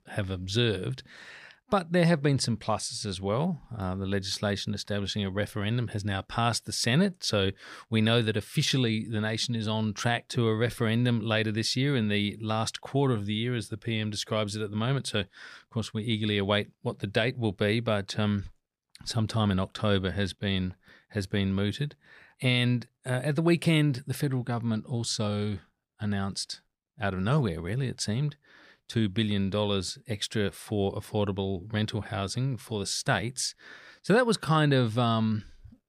have observed but there have been some pluses as well. Uh, the legislation establishing a referendum has now passed the Senate. So we know that officially the nation is on track to a referendum later this year, in the last quarter of the year, as the PM describes it at the moment. So, of course, we eagerly await what the date will be. But um, sometime in October has been, has been mooted. And uh, at the weekend, the federal government also announced, out of nowhere, really, it seemed. Two billion dollars extra for affordable rental housing for the states, so that was kind of, um,